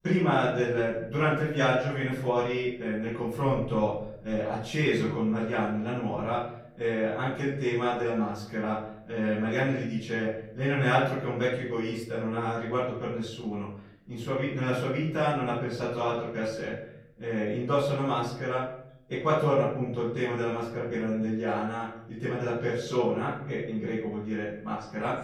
Prima del, durante il viaggio viene fuori eh, nel confronto eh, acceso con Marianne, la nuora. Eh, anche il tema della maschera. Eh, Marianne gli dice: lei non è altro che un vecchio egoista, non ha riguardo per nessuno. In sua vi- nella sua vita non ha pensato altro che a sé. Eh, indossa una maschera, e qua torna appunto il tema della maschera pirandelliana, il tema della persona, che in greco vuol dire maschera,